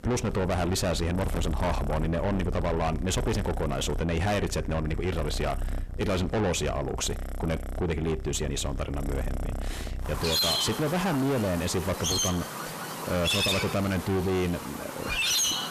plus ne tuo vähän lisää siihen Morpheusen hahmoon, niin ne on niin kuin, tavallaan, ne sopii sen kokonaisuuteen, ne ei häiritse, että ne on niin kuin, irrallisia, olosia aluksi, kun ne kuitenkin liittyy siihen isoon tarinaan myöhemmin. Ja tuota, sitten tulee vähän mieleen, esim. vaikka puhutaan, sanotaan vaikka tämmöinen tyyliin ö,